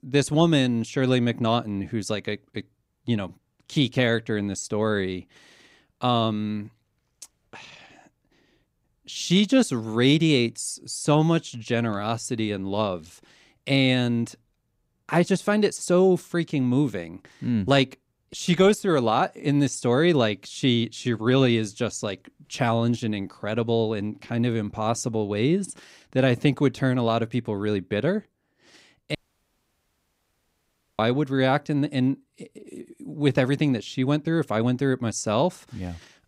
this woman Shirley McNaughton, who's like a, a you know key character in the story um she just radiates so much generosity and love and i just find it so freaking moving mm. like she goes through a lot in this story like she she really is just like challenged in incredible and kind of impossible ways that i think would turn a lot of people really bitter I would react in, in in with everything that she went through if I went through it myself. Yeah.